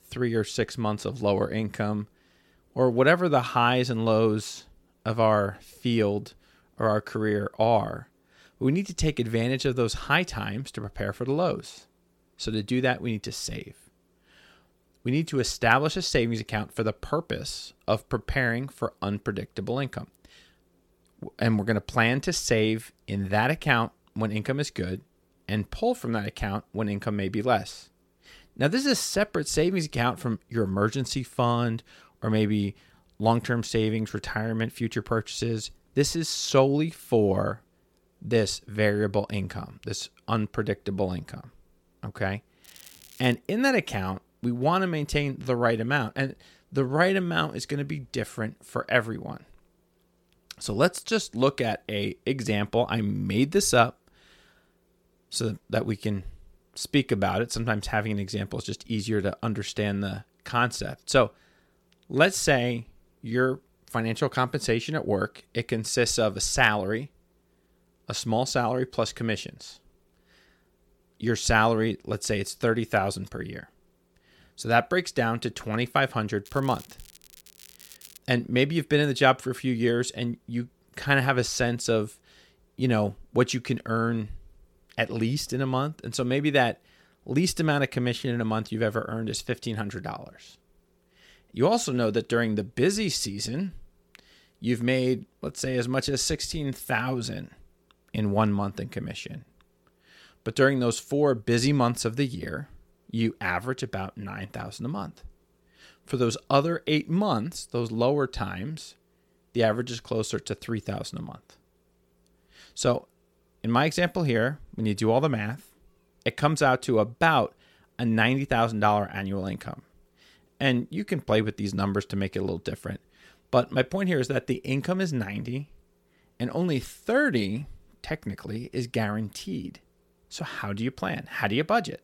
three or six months of lower income, or whatever the highs and lows of our field. Or our career are we need to take advantage of those high times to prepare for the lows so to do that we need to save we need to establish a savings account for the purpose of preparing for unpredictable income and we're going to plan to save in that account when income is good and pull from that account when income may be less now this is a separate savings account from your emergency fund or maybe long-term savings retirement future purchases this is solely for this variable income this unpredictable income okay and in that account we want to maintain the right amount and the right amount is going to be different for everyone so let's just look at a example i made this up so that we can speak about it sometimes having an example is just easier to understand the concept so let's say you're Financial compensation at work. It consists of a salary, a small salary plus commissions. Your salary, let's say it's thirty thousand per year. So that breaks down to twenty five hundred per month. And maybe you've been in the job for a few years and you kind of have a sense of, you know, what you can earn at least in a month. And so maybe that least amount of commission in a month you've ever earned is fifteen hundred dollars. You also know that during the busy season, You've made, let's say, as much as 16,000 in one month in commission. But during those four busy months of the year, you average about 9,000 a month. For those other 8 months, those lower times, the average is closer to 3,000 a month. So, in my example here, when you do all the math, it comes out to about a $90,000 annual income. And you can play with these numbers to make it a little different. But my point here is that the income is ninety, and only thirty technically is guaranteed. So how do you plan? How do you budget?